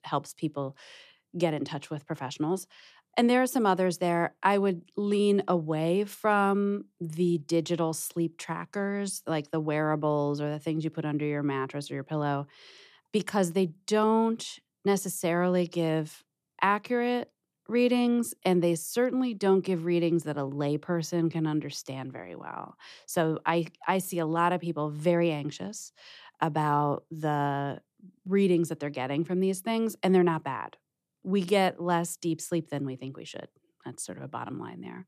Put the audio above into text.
helps people get in touch with professionals and there are some others there. I would lean away from the digital sleep trackers, like the wearables or the things you put under your mattress or your pillow, because they don't necessarily give accurate readings. And they certainly don't give readings that a layperson can understand very well. So I, I see a lot of people very anxious about the readings that they're getting from these things, and they're not bad. We get less deep sleep than we think we should. That's sort of a bottom line there.